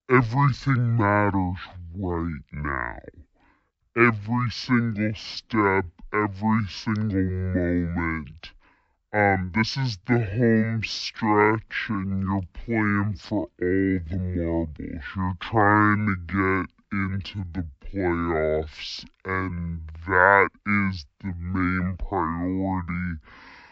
everything matters right now. Every single step, every single moment. Um, this is the home stretch, and you're playing for all the marbles. You're trying to get into the playoffs, and that is the main priority.